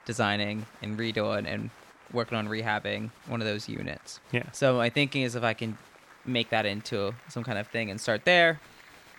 designing and redoing and working on rehabbing one of those units. Yeah. So my thinking is if I can make that into some kind of thing and start there.